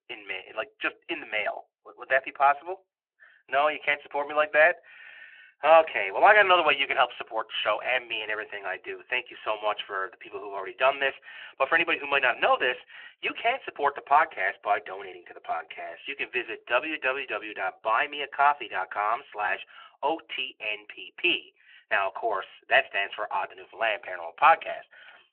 in mail, like, just in the mail? W- would that be possible? No, you can't support me like that? Okay. Well, I got another way you can help support the show and me and everything I do. Thank you so much for the people who've already done this. But for anybody who might not know this, you can support the podcast by donating to the podcast. You can visit www.buymeacoffee.com slash OTNPP. Now, of course, that stands for Odd to Newfoundland Paranormal Podcast.